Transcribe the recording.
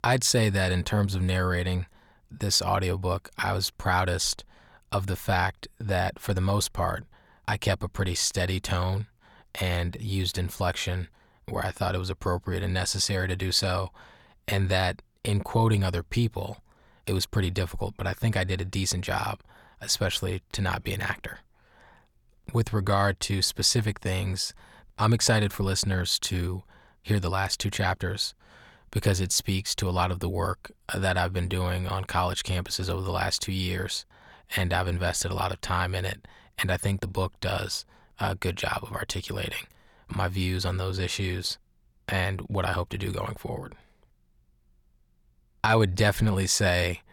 I'd say that in terms of narrating this audiobook, I was proudest of the fact that for the most part, I kept a pretty steady tone. And used inflection where I thought it was appropriate and necessary to do so, and that in quoting other people, it was pretty difficult. But I think I did a decent job, especially to not be an actor. With regard to specific things, I'm excited for listeners to hear the last two chapters because it speaks to a lot of the work that I've been doing on college campuses over the last two years, and I've invested a lot of time in it. And I think the book does a good job of articulating my views on those issues and what I hope to do going forward. I would definitely say